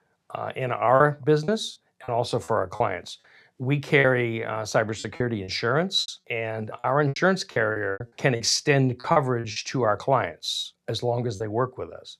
uh, in our business and also for our clients. We carry uh, cybersecurity insurance, and our insurance carrier can extend coverage to our clients as long as they work with us.